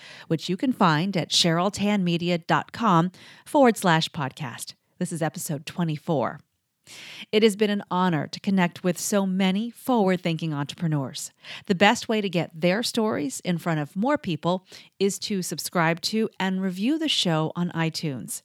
which you can find at CherylTanMedia.com forward slash podcast. This is episode 24. It has been an honor to connect with so many forward thinking entrepreneurs. The best way to get their stories in front of more people is to subscribe to and review the show on iTunes.